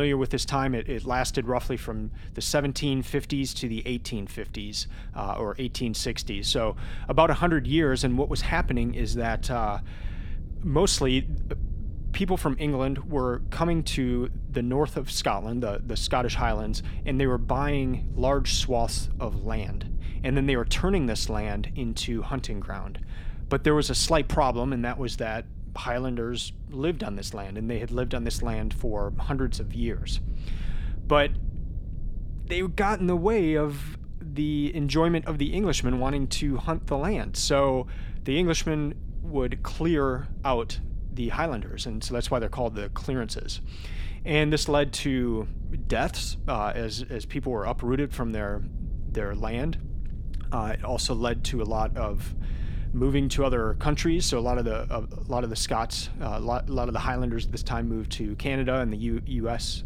with this time, it, it lasted roughly from the 1750s to the 1850s uh, or 1860s. So about 100 years. And what was happening is that uh, mostly. Th- People from England were coming to the north of Scotland, the, the Scottish Highlands, and they were buying large swaths of land. And then they were turning this land into hunting ground. But there was a slight problem, and that was that Highlanders lived on this land, and they had lived on this land for hundreds of years. But they got in the way of the enjoyment of the Englishmen wanting to hunt the land. So the Englishmen would clear out. The Highlanders, and so that's why they're called the clearances, and this led to deaths uh, as as people were uprooted from their their land. Uh, it also led to a lot of moving to other countries. So a lot of the a lot of the Scots, uh, a, lot, a lot of the Highlanders at this time moved to Canada and the U S